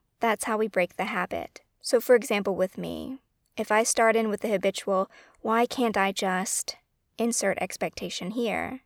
That's how we break the habit. So, for example, with me, if I start in with the habitual, why can't I just insert expectation here,